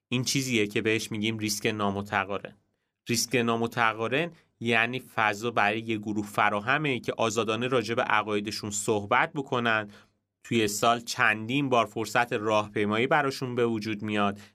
این چیزیه که بهش میگیم ریسک نامتقارن. ریسک نامتقارن یعنی فضا برای یه گروه فراهمه که آزادانه راجع به عقایدشون صحبت بکنن، توی سال چندین بار فرصت راهپیمایی براشون به وجود میاد،